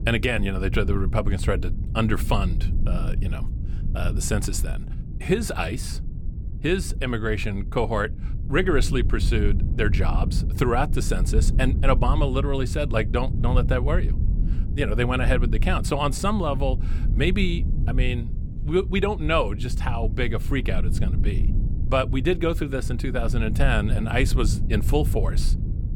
and again you know they tried, the republicans tried to underfund uh, you know, uh, the census then his ice his immigration cohort rigorously pursued their jobs throughout the census and, and obama literally said like don't, don't let that worry you you know they went ahead with the count, so on some level, maybe i mean we we don't know just how big a freakout it's going to be, but we did go through this in two thousand and ten, and ice was in full force,